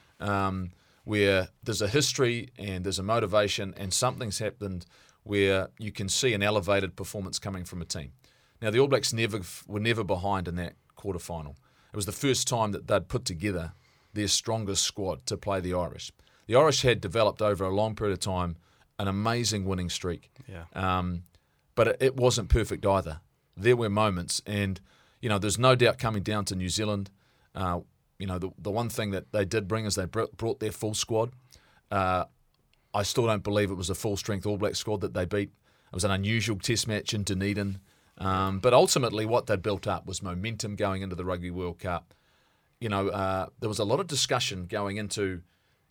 where there's a history and there's a motivation and something's happened where you can see an elevated performance coming from a team. now, the all blacks never, were never behind in that quarter-final. it was the first time that they'd put together their strongest squad to play the irish. the irish had developed over a long period of time an amazing winning streak, yeah. um, but it wasn't perfect either there were moments and, you know, there's no doubt coming down to new zealand. Uh, you know, the, the one thing that they did bring is they brought their full squad. Uh, i still don't believe it was a full strength all-black squad that they beat. it was an unusual test match in dunedin. Um, but ultimately, what they built up was momentum going into the rugby world cup. you know, uh, there was a lot of discussion going into,